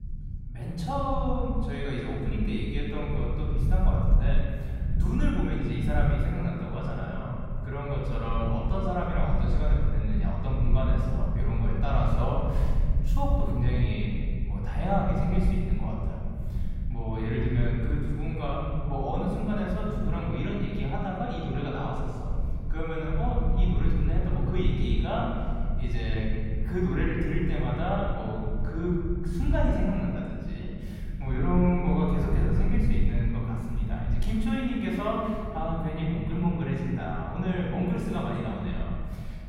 맨 처음 저희가 이제 오프닝 때 얘기했던 것도 비슷한 것 같은데 눈을 보면 이제 이 사람이 생각난다고 하잖아요. 그런 것처럼 어떤 사람이랑 어떤 시간을 보냈느냐 어떤 공간에서 뭐 이런 거에 따라서 추억도 굉장히 뭐 다양하게 생길 수 있는 것 같아요. 뭐 예를 들면 그 누군가 뭐 어느 순간에서 누구랑 뭐 이런 얘기 하다가 이 노래가 나왔었어. 그러면은 어 어이 노래 좋네 했던 뭐그 얘기가 이제 그 노래를 들을 때마다 뭐그 순간이 생각난다든지 뭐 이런 거가 계속해서 생길 수 있는 것 같습니다. 이제 김초희님께서 아 괜히 몽글몽글해진다. 오늘 몽글스가 많이 나오네요.